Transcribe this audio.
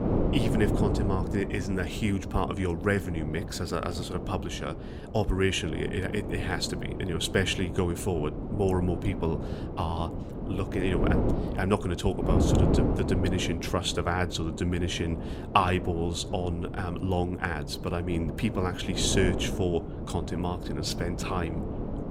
even if content marketing isn't a huge part of your revenue mix as a, as a sort of publisher, operationally it, it, it has to be. And, you know, especially going forward, more and more people are. Looking, you know, and I'm not going to talk about sort of d- the diminishing trust of ads or the diminishing eyeballs on um, long ads, but I mean, people actually search for content marketing and spend time